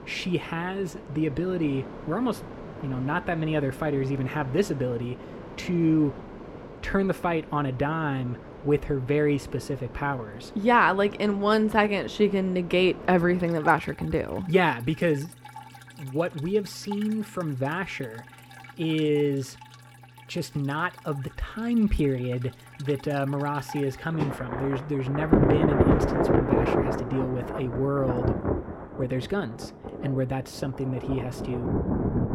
she has the ability. We're almost, you know, not that many other fighters even have this ability to. Turn the fight on a dime with her very specific powers. Yeah, like in one second, she can negate everything that Vasher can do. Yeah, because what we have seen from Vasher is just not of the time period that uh, Morassi is coming from. There's, there's never been an instance when Vasher has to deal with a world where there's guns and where that's something that he has to